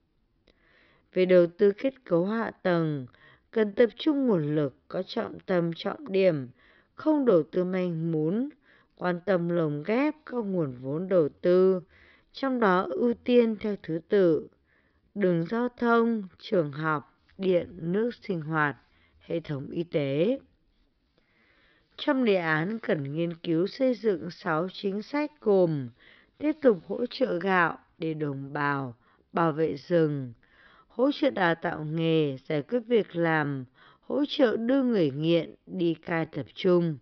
về đầu tư kết cấu hạ tầng cần tập trung nguồn lực có trọng tâm trọng điểm không đầu tư manh mún quan tâm lồng ghép các nguồn vốn đầu tư trong đó ưu tiên theo thứ tự đường giao thông trường học điện nước sinh hoạt hệ thống y tế trong đề án cần nghiên cứu xây dựng 6 chính sách gồm tiếp tục hỗ trợ gạo để đồng bào bảo vệ rừng hỗ trợ đào tạo nghề giải quyết việc làm hỗ trợ đưa người nghiện đi cai tập trung